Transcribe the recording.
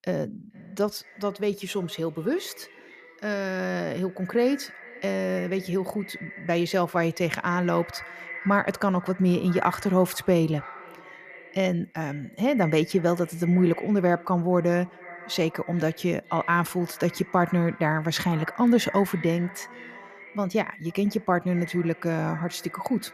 Uh, dat, dat weet je soms heel bewust, uh, heel concreet. Uh, weet je heel goed bij jezelf waar je tegenaan loopt. Maar het kan ook wat meer in je achterhoofd spelen. En um, he, dan weet je wel dat het een moeilijk onderwerp kan worden, zeker omdat je al aanvoelt dat je partner daar waarschijnlijk anders over denkt. Want ja, je kent je partner natuurlijk uh, hartstikke goed.